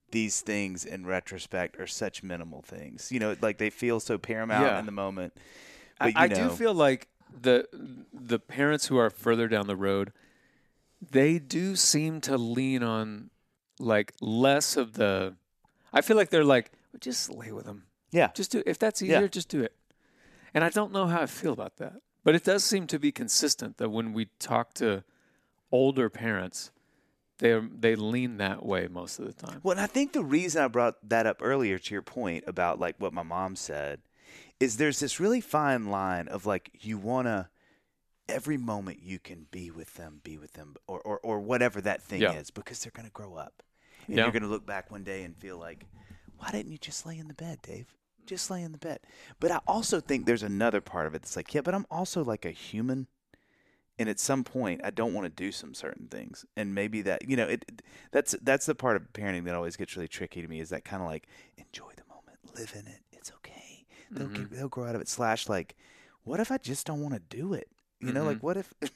these things in retrospect are such minimal things, you know, like they feel so paramount yeah. in the moment. But I, you know. I do feel like the, the parents who are further down the road, they do seem to lean on like less of the, I feel like they're like, well, just lay with them. Yeah. Just do, if that's easier, yeah. just do it. And I don't know how I feel about that, but it does seem to be consistent that when we talk to older parents, they are, they lean that way most of the time. Well, and I think the reason I brought that up earlier to your point about like what my mom said is there's this really fine line of like you want to every moment you can be with them, be with them, or or, or whatever that thing yeah. is, because they're going to grow up and yeah. you're going to look back one day and feel like why didn't you just lay in the bed, Dave? just lay in the bed but I also think there's another part of it that's like yeah but I'm also like a human and at some point I don't want to do some certain things and maybe that you know it that's that's the part of parenting that always gets really tricky to me is that kind of like enjoy the moment live in it it's okay they'll mm-hmm. keep, they'll grow out of it slash like what if I just don't want to do it? You know, mm-hmm. like what if,